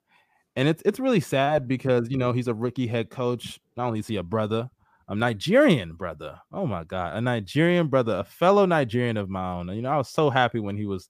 And it's, it's really sad because you know he's a rookie head coach. Not only is he a brother, a Nigerian brother. Oh my God, a Nigerian brother, a fellow Nigerian of mine. You know, I was so happy when he was,